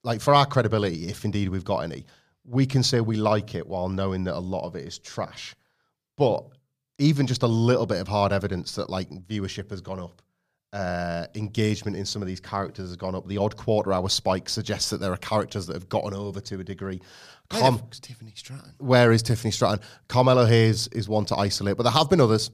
like, for our credibility, if indeed we've got any, we can say we like it while knowing that a lot of it is trash. But even just a little bit of hard evidence that, like, viewership has gone up uh engagement in some of these characters has gone up. The odd quarter hour spike suggests that there are characters that have gotten over to a degree. Com- have, Tiffany Where is Tiffany Stratton? Carmelo Hayes is one to isolate, but there have been others